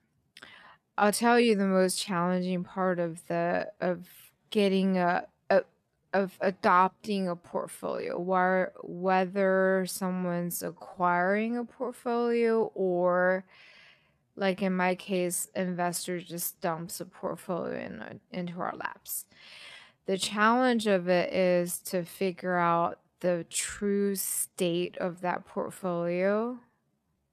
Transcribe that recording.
I'll tell you the most challenging part of the of getting a, a of adopting a portfolio, where, whether someone's acquiring a portfolio or, like in my case, investor just dumps a portfolio in, uh, into our laps. The challenge of it is to figure out the true state of that portfolio